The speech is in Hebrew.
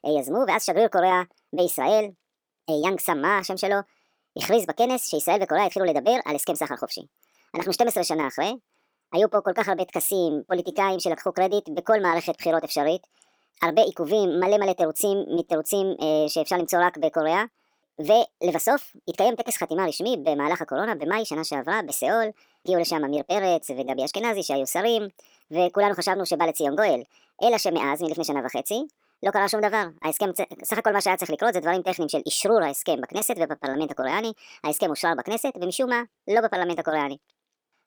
יזמו, ואז שגריר קוריאה בישראל. יאנג סאם מה השם שלו, הכריז בכנס שישראל וקוריאה התחילו לדבר על הסכם סחר חופשי. אנחנו 12 שנה אחרי, היו פה כל כך הרבה טקסים, פוליטיקאים שלקחו קרדיט בכל מערכת בחירות אפשרית, הרבה עיכובים, מלא מלא תירוצים מתירוצים אה, שאפשר למצוא רק בקוריאה, ולבסוף התקיים טקס חתימה רשמי במהלך הקורונה, במאי שנה שעברה, בסיאול, הגיעו לשם אמיר פרץ וגבי אשכנזי שהיו שרים וכולנו חשבנו שבא לציון גואל אלא שמאז מלפני שנה וחצי לא קרה שום דבר ההסכם סך הכל מה שהיה צריך לקרות זה דברים טכניים של אישרור ההסכם בכנסת ובפרלמנט הקוריאני ההסכם אושרר בכנסת ומשום מה לא בפרלמנט הקוריאני